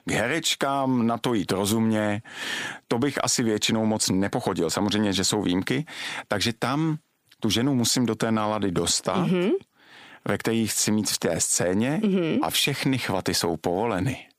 k herečkám na to jít rozumně, to bych asi většinou moc nepochodil. Samozřejmě, že jsou výjimky. Takže tam tu ženu musím do té nálady dostat, mm-hmm. ve které ji chci mít v té scéně mm-hmm. a všechny chvaty jsou povoleny.